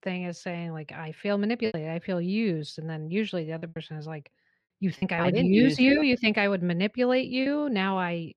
thing as saying like, "I feel manipulated, I feel used." And then usually the other person is like, you think I, I would didn't use, use you? It. You think I would manipulate you? Now I